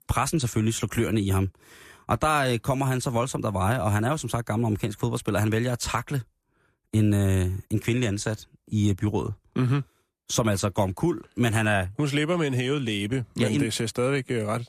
pressen selvfølgelig slå kløerne i ham. Og der øh, kommer han så voldsomt der veje, og han er jo som sagt gammel amerikansk fodboldspiller. Og han vælger at takle en, øh, en kvindelig ansat i øh, byrådet, mm-hmm. som altså går omkuld, men han er... Hun slipper med en hævet læbe, ja, men in... det ser stadigvæk ret,